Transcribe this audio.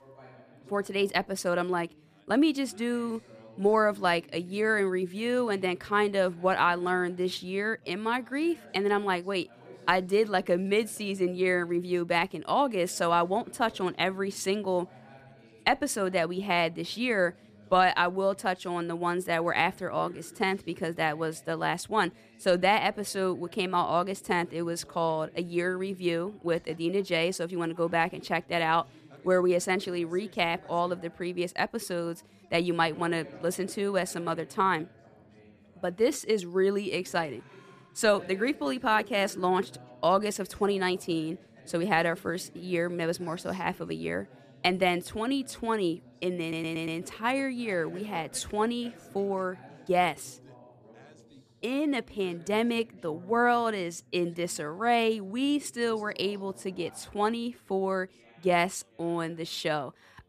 for today's episode, I'm like, let me just do. More of like a year in review, and then kind of what I learned this year in my grief. And then I'm like, wait, I did like a mid season year in review back in August. So I won't touch on every single episode that we had this year, but I will touch on the ones that were after August 10th because that was the last one. So that episode came out August 10th. It was called A Year Review with Adina J. So if you want to go back and check that out. Where we essentially recap all of the previous episodes that you might want to listen to at some other time, but this is really exciting. So the Grief Bully Podcast launched August of 2019. So we had our first year; it was more so half of a year. And then 2020, in the entire year, we had 24 guests. In a pandemic, the world is in disarray. We still were able to get 24. Guests on the show.